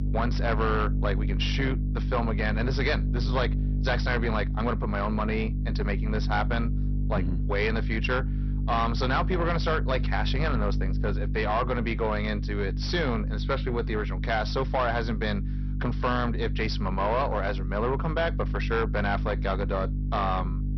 once ever like we can shoot the film again and this again this is like Zack Snyder being like I'm going to put my own money into making this happen like mm-hmm. way in the future um so now people are going to start like cashing in on those things cuz if they are going to be going into it soon and especially with the original cast so far it hasn't been confirmed if Jason Momoa or Ezra Miller will come back but for sure Ben Affleck Gal Gadot um